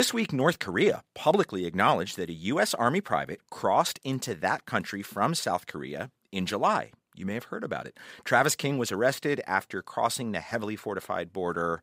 week, North Korea publicly acknowledged that a U.S. Army private crossed into that country from South Korea in July. You may have heard about it, Travis King was arrested after crossing the heavily fortified border